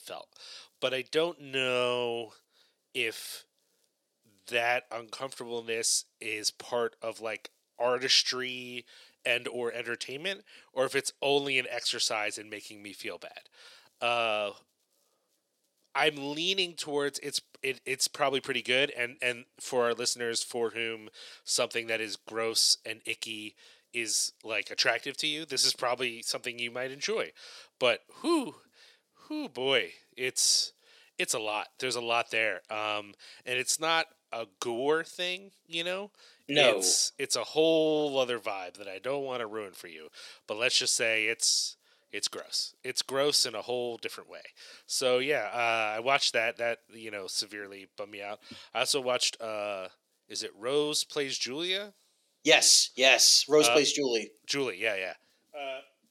felt but i don't know if that uncomfortableness is part of like artistry and or entertainment, or if it's only an exercise in making me feel bad, uh, I'm leaning towards it's it, it's probably pretty good. And and for our listeners, for whom something that is gross and icky is like attractive to you, this is probably something you might enjoy. But who, who, boy, it's it's a lot. There's a lot there, um, and it's not a gore thing, you know no it's it's a whole other vibe that i don't want to ruin for you but let's just say it's it's gross it's gross in a whole different way so yeah uh, i watched that that you know severely bummed me out i also watched uh is it rose plays julia yes yes rose uh, plays julie julie yeah yeah uh,